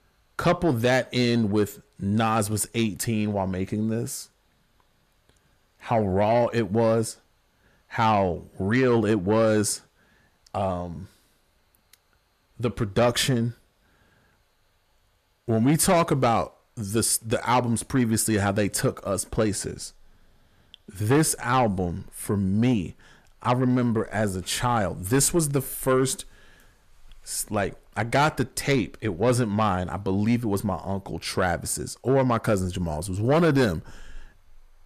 couple that in with Nas was eighteen while making this, how raw it was, how real it was, um the production. When we talk about this, the album's previously how they took us places this album for me i remember as a child this was the first like i got the tape it wasn't mine i believe it was my uncle travis's or my cousin jamal's it was one of them